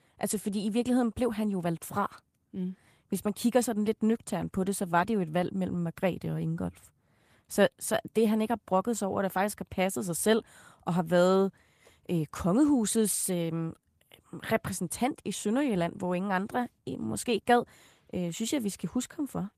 Altså fordi i virkeligheden blev han jo valgt fra. Mm. Hvis man kigger sådan lidt nøgteren på det, så var det jo et valg mellem Margrethe og Ingolf. Så, så det han ikke har brokket sig over, der faktisk har passet sig selv og har været øh, kongehusets øh, repræsentant i Sønderjylland, hvor ingen andre, øh, måske gad, øh, synes jeg, at vi skal huske ham for.